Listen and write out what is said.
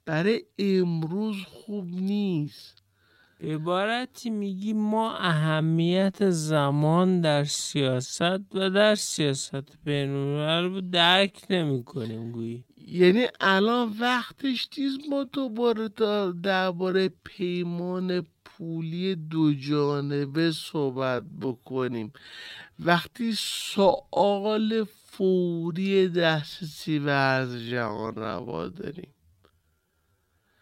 برای امروز خوب نیست عبارتی میگی ما اهمیت زمان در سیاست و در سیاست بین رو درک نمی کنیم گویی یعنی الان وقتش نیست ما درباره در پیمان پولی دو جانبه صحبت بکنیم وقتی سوال فوری دسترسی و ارز جهان روا داریم